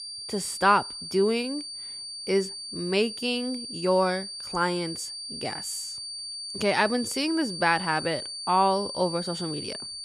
to stop doing is making your clients guess. Okay, I've been seeing this bad habit all over social media